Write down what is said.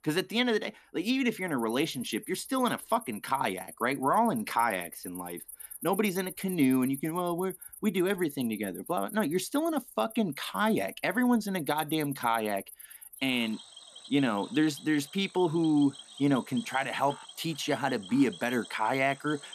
at the end of the day, like, even if you're in a relationship, you're still in a fucking kayak, right? We're all in kayaks in life. Nobody's in a canoe, and you can well, we we do everything together, blah, blah. No, you're still in a fucking kayak. Everyone's in a goddamn kayak, and you know, there's there's people who you know can try to help teach you how to be a better kayaker.